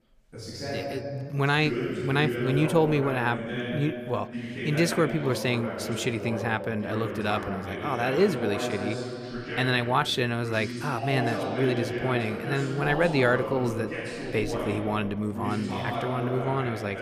when I, when I, when you told me what happened, you, well, in discord, people were saying some shitty things happened. I looked it up and I was like, Oh, that is really shitty. And then I watched it and I was like, Oh man, that's really disappointing. And then when I read the articles that basically he wanted to move on, the actor wanted to move on. I was